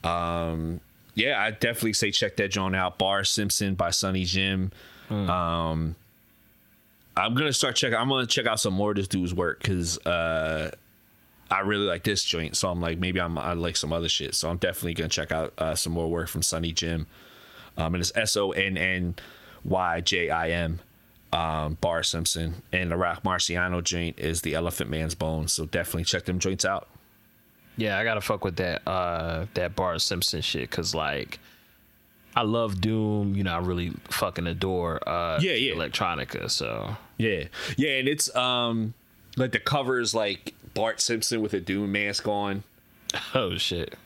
yeah, I definitely say check that joint out. Bar Simpson by Sunny Jim. Hmm. Um, I'm gonna start checking. I'm gonna check out some more of this dude's work because uh. I really like this joint, so I'm like maybe I'm I like some other shit, so I'm definitely gonna check out uh, some more work from Sunny Jim, um and it's S O N N Y J I M, um Bar Simpson and the Rock Marciano joint is the Elephant Man's Bone, so definitely check them joints out. Yeah, I gotta fuck with that uh that Bar Simpson shit, cause like I love Doom, you know I really fucking adore uh yeah, yeah. electronica, so yeah yeah, and it's um like the covers like. Bart Simpson with a Doom mask on. Oh shit!